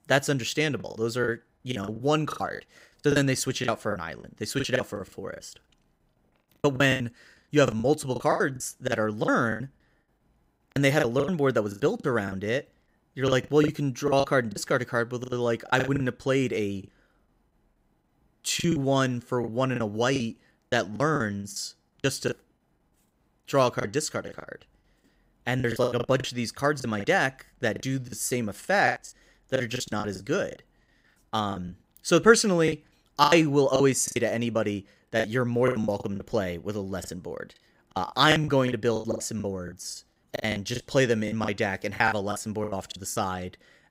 that's understandable those are you know one card so then they switch it out for an island they switch it out for a forest but when you have multiple cards that are learn and they had a learn board that was built around it you're like well you can draw a card and discard a card but they're like i wouldn't have played a 2-1 one for 1 and a white that learns just to draw a card discard a card and there's like a bunch of these cards in my deck that do the same effect that are just not as good. Um, So personally, I will always say to anybody that you're more than welcome to play with a lesson board. Uh, I'm going to build lesson boards and just play them in my deck and have a lesson board off to the side